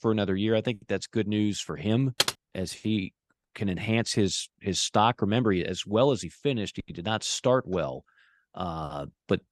another year. I think that's good news for him, as he can enhance his his stock. Remember, he, as well as he finished, he did not start well, uh, but